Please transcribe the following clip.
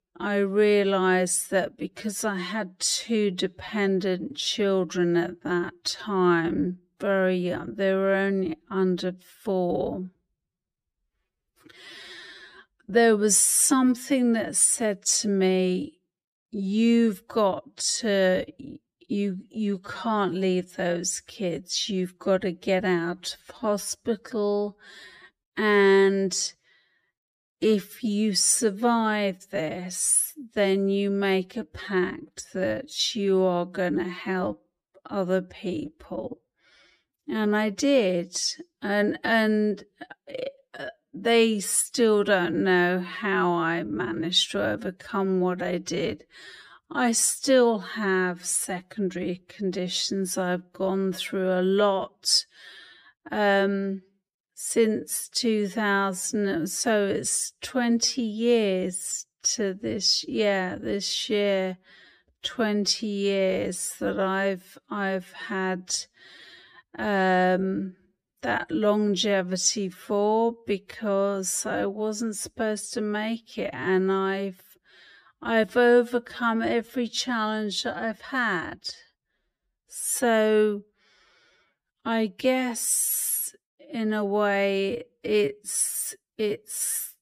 I realized that because I had two dependent children at that time, very young, they were only under four. There was something that said to me, You've got to, you, you can't leave those kids. You've got to get out of hospital. And if you survive this, then you make a pact that you are going to help other people. And I did. And, and they still don't know how I managed to overcome what I did. I still have secondary conditions, I've gone through a lot. Um, since 2000, so it's 20 years to this. Yeah, this year, 20 years that I've I've had um, that longevity for because I wasn't supposed to make it, and I've I've overcome every challenge that I've had. So, I guess in a way, it's it's